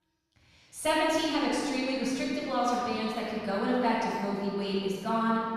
17 have extremely restrictive laws or bans that could go in effect if Roe v. Wade is gone.